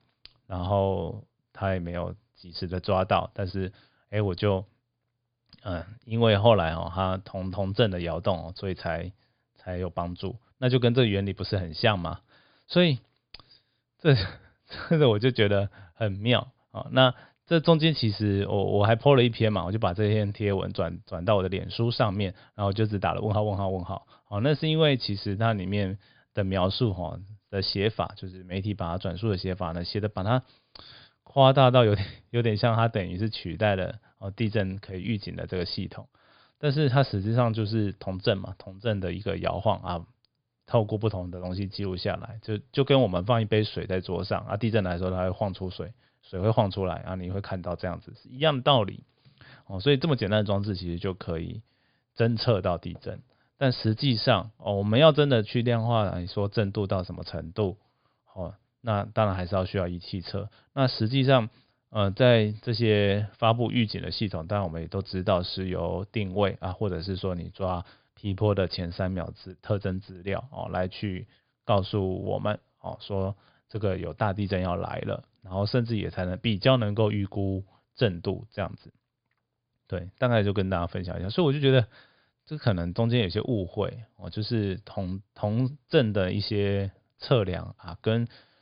，然后他也没有及时的抓到。但是，哎，我就，嗯，因为后来哦，他同同震的摇动，所以才才有帮助。那就跟这原理不是很像嘛？所以这这个我就觉得很妙。哦，那。这中间其实我我还破了一篇嘛，我就把这篇贴文转转到我的脸书上面，然后就只打了问号问号问号。好，那是因为其实它里面的描述哈的写法，就是媒体把它转述的写法呢，写的把它夸大到有点有点像它等于是取代了哦地震可以预警的这个系统，但是它实际上就是同震嘛，同震的一个摇晃啊，透过不同的东西记录下来，就就跟我们放一杯水在桌上啊，地震来的时候它会晃出水。水会晃出来啊，你会看到这样子是一样的道理哦。所以这么简单的装置其实就可以侦测到地震，但实际上哦，我们要真的去量化来说震度到什么程度哦，那当然还是要需要仪器测。那实际上呃，在这些发布预警的系统，当然我们也都知道是由定位啊，或者是说你抓 P 波的前三秒之特征资料哦，来去告诉我们哦说。这个有大地震要来了，然后甚至也才能比较能够预估震度这样子，对，大概就跟大家分享一下。所以我就觉得这可能中间有些误会，哦，就是同同震的一些测量啊，跟